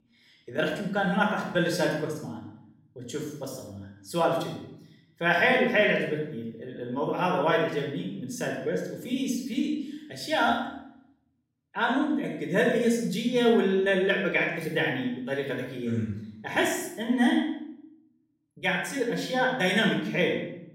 اذا رحت المكان هناك راح تبلش سايد كويست معه وتشوف قصه معه سوالف كذي فحيل حيل عجبتني الموضوع هذا وايد عجبني من السايد كويست وفي في اشياء أنا مو متأكد هل هي صدقية ولا اللعبة قاعد تخدعني بطريقة ذكية أحس إنه قاعد تصير أشياء دايناميك حيل